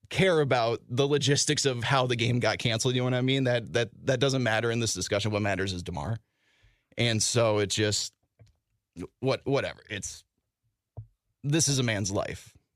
care about the logistics of how the game got canceled you know what I mean that that that doesn't matter in this discussion what matters is Demar and so it's just what whatever it's this is a man's life,